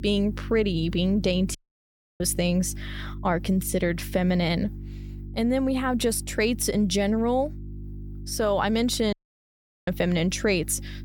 being pretty, being dainty. those things are considered feminine. And then we have just traits in general. So I mentioned and feminine traits.